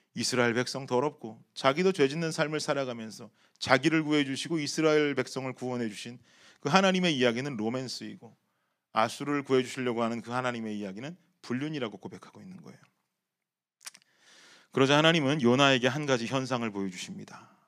이스라엘 백성 더럽고, 자기도 죄짓는 삶을 살아가면서 자기를 구해주시고 이스라엘 백성을 구원해 주신 그 하나님의 이야기는 로맨스이고, 아수를 구해 주시려고 하는 그 하나님의 이야기는 불륜이라고 고백하고 있는 거예요. 그러자 하나님은 요나에게 한 가지 현상을 보여주십니다.